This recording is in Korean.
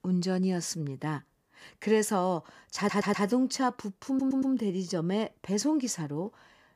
운전이었습니다. 그래서 자동차 부품 대리점의 배송기사로